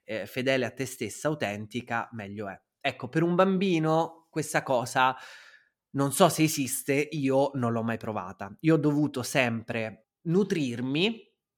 eh, fedele a te stessa autentica meglio è ecco per un bambino questa cosa non so se esiste io non l'ho mai provata io ho dovuto sempre nutrirmi